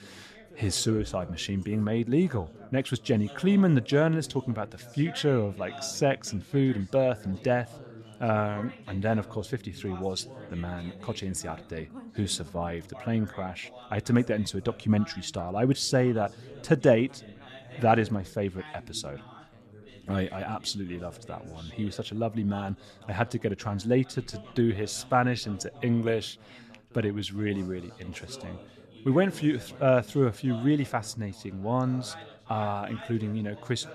His suicide machine being made legal. Next was Jenny Kleeman, the journalist, talking about the future of like sex and food and birth and death. Uh, and then, of course, 53 was the man, Coche Inciarte, who survived the plane crash. I had to make that into a documentary style. I would say that to date, that is my favorite episode. I, I absolutely loved that one. He was such a lovely man. I had to get a translator to do his Spanish into English, but it was really, really interesting. We went through, uh, through a few really fascinating ones, uh, including you know Chris